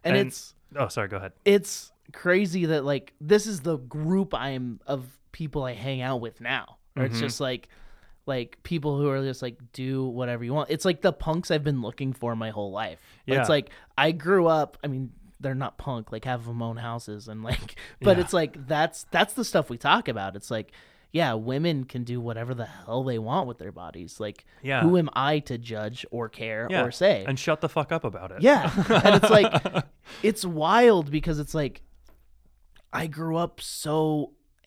And, and it's Oh, sorry, go ahead. It's crazy that like this is the group I'm of people I hang out with now. Mm-hmm. It's just like like people who are just like do whatever you want. It's like the punks I've been looking for my whole life. Yeah. It's like I grew up I mean, they're not punk, like have them own houses and like but yeah. it's like that's that's the stuff we talk about. It's like yeah, women can do whatever the hell they want with their bodies. Like, yeah. who am I to judge or care yeah. or say? And shut the fuck up about it. Yeah. and it's like, it's wild because it's like, I grew up so